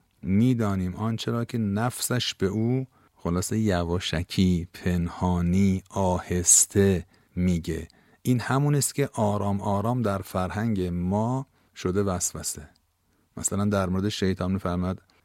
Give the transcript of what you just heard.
میدانیم آنچه را که نفسش به او خلاص یواشکی پنهانی آهسته میگه این است که آرام آرام در فرهنگ ما شده وسوسه مثلا در مورد شیطان میفرمد